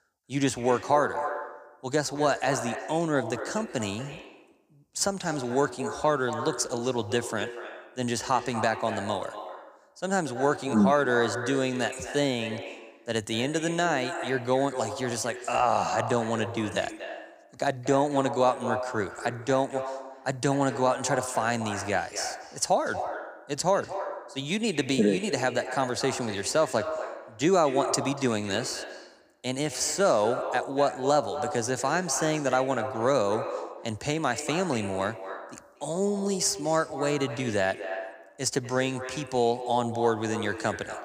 you just work harder well guess what as the owner of the company sometimes working harder looks a little different than just hopping back on the mower sometimes working mm-hmm. harder is doing that thing that at the end of the night you're going like you're just like oh i don't want to do that like i don't want to go out and recruit i don't want i don't want to go out and try to find these guys it's hard it's hard so you need to be you need to have that conversation with yourself like do i want to be doing this and if so at what level because if i'm saying that i want to grow and pay my family more the only smart way to do that is to bring people on board within your company